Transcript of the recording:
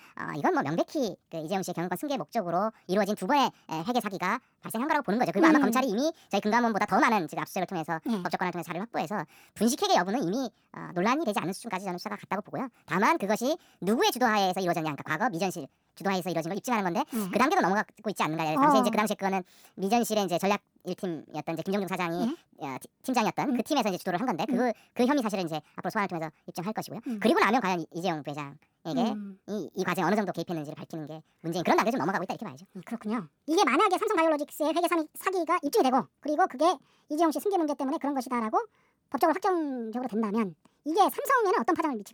어 이건 뭐 명백히 그 이재용 씨의 경영권 승계 목적으로 이루어진 두 번의 회계 사기가 발생한 거라고 보는 거죠. 그리고 음. 아마 검찰이 이미 저희 금감원보다 더 많은 지금 압수수색을 통해서 네. 법적 권한을 통해서 자리를 확보해서 분식회계 여부는 이미 어, 논란이 되지 않는 수준까지 저는 수사가 갔다고 보고요. 다만 그것이 누구의 주도하에서 이루어졌냐. 그러니까 과거 미전실 주도하에서 이루어진 걸 입증하는 건데 네. 그 단계도 넘어가고 있지 않는가. 당시에 이제 그 당시에 그거는. 미전실의 이제 전략 1 팀이었던 이제 김종중 사장이 예? 어, 티, 팀장이었던 음. 그 팀에서 이제 주도를 한 건데 그그 음. 혐의 사실은 이제 앞으로 소환을 통해서 입증할 것이고요. 음. 그리고 나면 과연 이재용 부회장에게 음. 이, 이 과정에 어느 정도 개입했는지를 밝히는 게 문제인 그런 단계를 좀 넘어가고 있다 이렇게 봐야죠. 그렇군요. 이게 만약에 삼성바이오로직스의 회계 사기가 입증이 되고 그리고 그게 이지용 씨 승계 문제 때문에 그런 것이다라고 법적으로 확정적으로 된다면 이게 삼성에는 어떤 파장을